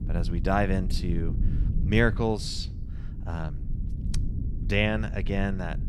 but as we dive into miracles um, dan again that